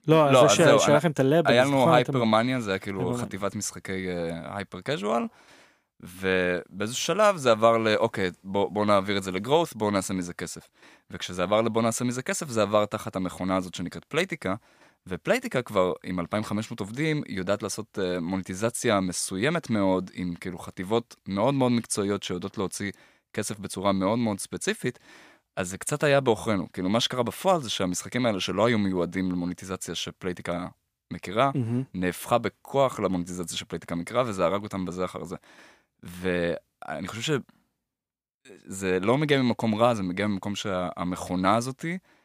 Uh, איך? מכונה. Uh, לא, לא זה ש, זהו, אני, היה לנו הייפר-מניאל, זה היה כאילו נכון. חטיבת משחקי הייפר-קז'ואל, uh, ובאיזשהו שלב זה עבר ל, אוקיי, okay, בואו בוא נעביר את זה לגרואות, בואו נעשה מזה כסף. וכשזה עבר ל, נעשה מזה כסף, זה עבר תחת המכונה הזאת שנקראת פלייטיקה, ופלייטיקה כבר עם 2,500 עובדים, היא יודעת לעשות uh, מוניטיזציה מסוימת מאוד, עם כאילו חטיבות מאוד מאוד מקצועיות שיודעות להוציא כסף בצורה מאוד מאוד ספציפית. אז זה קצת היה בעוכרינו, כאילו מה שקרה בפועל זה שהמשחקים האלה שלא היו מיועדים למוניטיזציה שפלייטיקה מכירה, mm-hmm. נהפכה בכוח למוניטיזציה שפלייטיקה מכירה וזה הרג אותם בזה אחר זה. ואני חושב שזה לא מגיע ממקום רע, זה מגיע ממקום שהמכונה הזאתי